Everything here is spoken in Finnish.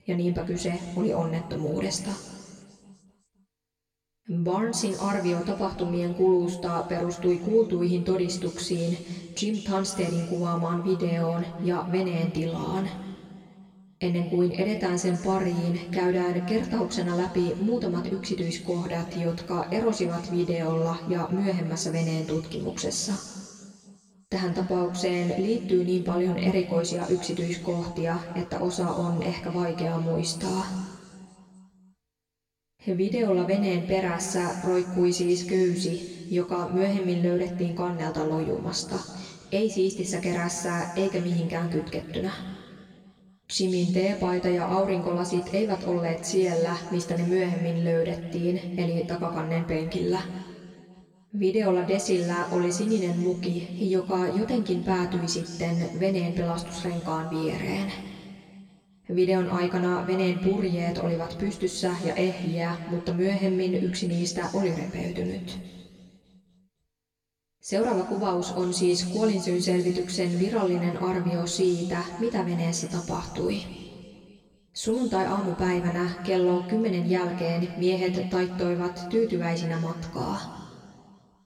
ja niinpä kyse oli onnettomuudesta. Barnesin arvio tapahtumien kulusta perustui kuultuihin todistuksiin, Jim Tunsteadin kuvaamaan videoon ja veneen tilaan. Ennen kuin edetään sen pariin, käydään kertauksena läpi muutamat yksityiskohdat, jotka erosivat videolla ja myöhemmässä veneen tutkimuksessa. Tähän tapaukseen liittyy niin paljon erikoisia yksityiskohtia, että osa on ehkä vaikea muistaa. Videolla veneen perässä roikkui siis köysi, joka myöhemmin löydettiin kannelta lojumasta, ei siistissä kerässä eikä mihinkään kytkettynä. Simin teepaita ja aurinkolasit eivät olleet siellä, mistä ne myöhemmin löydettiin, eli takakannen penkillä. Videolla desillä oli sininen muki, joka jotenkin päätyi sitten veneen pelastusrenkaan viereen. Videon aikana veneen purjeet olivat pystyssä ja ehjiä, mutta myöhemmin yksi niistä oli repeytynyt. Seuraava kuvaus on siis kuolinsyyn selvityksen virallinen arvio siitä, mitä veneessä tapahtui. Sunnuntai-aamupäivänä kello 10 jälkeen miehet taittoivat tyytyväisinä matkaa.